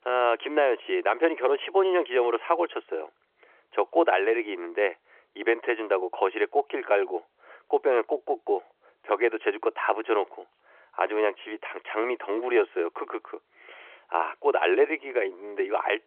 아, 김나연 씨. 남편이 결혼 15년 기념으로 사고 쳤어요. 저꽃 알레르기 있는데 이벤트 해 준다고 거실에 꽃길 깔고 꽃병에 꽃 꽂고 벽에도 제주꽃 다 붙여 놓고 아주 그냥 집이 장미 덩굴이었어요. 크크크. 아, 꽃 알레르기가 있는데 이거 알,